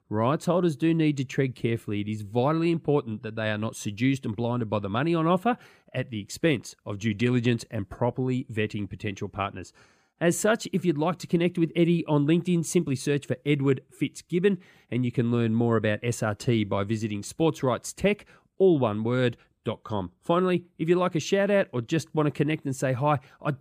rights holders do need to tread carefully. It is vitally important that they are not seduced and blinded by the money on offer at the expense of due diligence and properly vetting potential partners. As such, if you'd like to connect with Eddie on LinkedIn, simply search for Edward Fitzgibbon, and you can learn more about SRT by visiting sportsrightstech, all one word, dot com. Finally, if you like a shout out or just want to connect and say hi, I'd